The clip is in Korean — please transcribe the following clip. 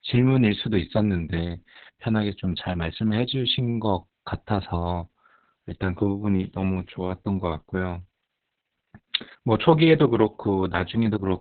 질문일 수도 있었는데 편하게 좀잘 말씀을 해주신 것 같아서 일단 그 부분이 너무 좋았던 것 같고요. 뭐 초기에도 그렇고 나중에도